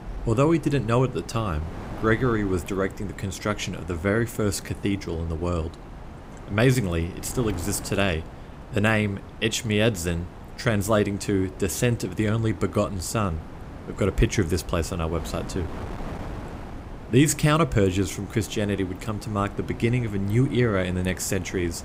although he didn't know at the time gregory was directing the construction of the very first cathedral in the world amazingly it still exists today the name echmiadzin translating to descent of the only begotten son we've got a picture of this place on our website too these counter purges from Christianity would come to mark the beginning of a new era in the next centuries